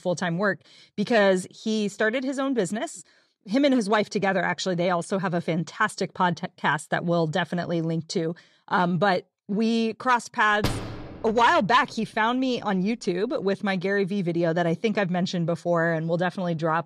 work because he started his own business him and his wife together actually they also have a fantastic podcast that we'll definitely link to um, but we crossed paths a while back he found me on youtube with my gary vee video that i think i've mentioned before and we'll definitely